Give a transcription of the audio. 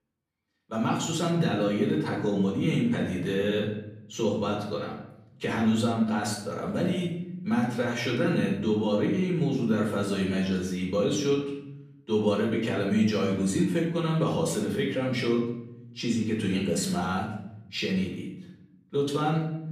و مخصوصا دلایل تکاملی این پدیده صحبت کنم که هنوزم قصد دارم ولی مطرح شدن دوباره این موضوع در فضای مجازی باعث شد دوباره به کلمه جایگزین فکر کنم و حاصل فکرم شد چیزی که تو این قسمت شنیدید. لطفا